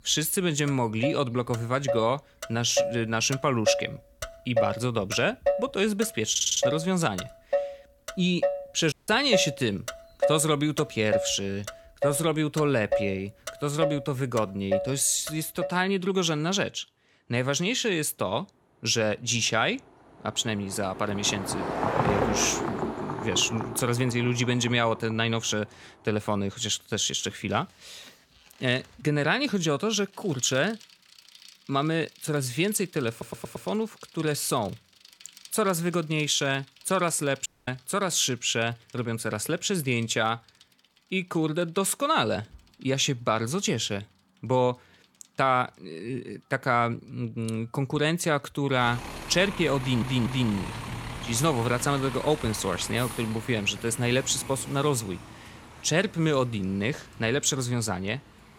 wszyscy będziemy mogli odblokowywać go nasz, naszym paluszkiem. I bardzo dobrze, bo to jest bezpieczne rozwiązanie. I przerzucanie się tym, kto zrobił to pierwszy, kto zrobił to lepiej, kto zrobił to wygodniej, to jest, jest totalnie drugorzędna rzecz. Najważniejsze jest to, że dzisiaj, a przynajmniej za parę miesięcy, jak już wiesz, coraz więcej ludzi będzie miało te najnowsze telefony, chociaż to też jeszcze chwila. Generalnie chodzi o to, że kurczę, mamy coraz więcej telefonów, które są coraz wygodniejsze, coraz lepsze, coraz szybsze, robią coraz lepsze zdjęcia, i kurde, doskonale, ja się bardzo cieszę, bo ta taka konkurencja, która czerpie od innych, czyli znowu wracamy do tego Open Source, nie? o którym mówiłem, że to jest najlepszy sposób na rozwój. Czerpmy od innych najlepsze rozwiązanie.